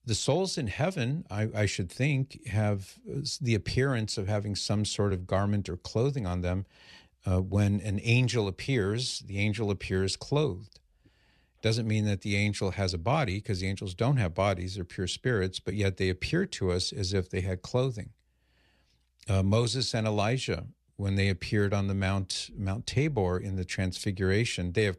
the souls in heaven, I, I should think, have the appearance of having some sort of garment or clothing on them. Uh, when an angel appears, the angel appears clothed. Doesn't mean that the angel has a body, because the angels don't have bodies, they're pure spirits, but yet they appear to us as if they had clothing. Uh, Moses and Elijah, when they appeared on the Mount, Mount Tabor in the Transfiguration, they, of